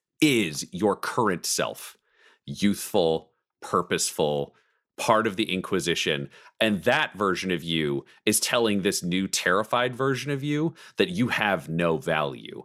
is your current self, youthful, purposeful, Part of the Inquisition. And that version of you is telling this new terrified version of you that you have no value,